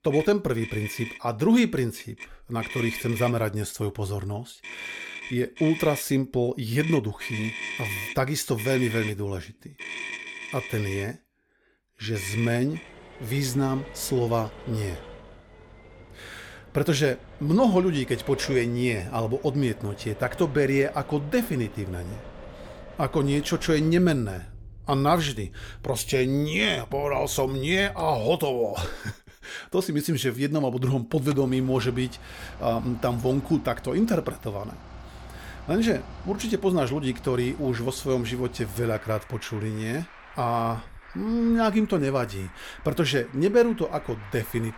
to bol ten prvý princíp. A druhý princíp, na ktorý chcem zamerať dnes svoju pozornosť, je ultra simple, jednoduchý a takisto veľmi, veľmi dôležitý a ten je, že zmeň význam slova nie. Pretože mnoho ľudí, keď počuje nie alebo odmietnutie, tak to berie ako definitívne nie. Ako niečo, čo je nemenné. A navždy. Proste nie, povedal som nie a hotovo. To si myslím, že v jednom alebo druhom podvedomí môže byť tam vonku takto interpretované. Lenže určite poznáš ľudí, ktorí už vo svojom živote veľakrát počuli nie, a nejakým to nevadí. Pretože neberú to ako